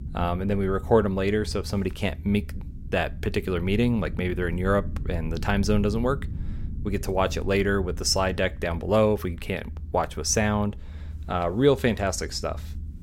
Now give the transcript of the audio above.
Um, and then we record them later. So if somebody can't make that particular meeting, like maybe they're in Europe and the time zone doesn't work, we get to watch it later with the slide deck down below. If we can't watch with sound, uh, real fantastic stuff.